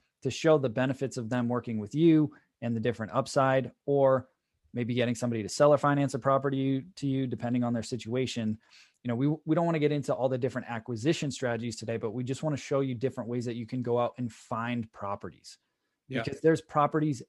to show the benefits of them working with you and the different upside, or maybe getting somebody to sell or finance a property to you depending on their situation. You know, we we don't want to get into all the different acquisition strategies today, but we just want to show you different ways that you can go out and find properties. Yeah. Because there's properties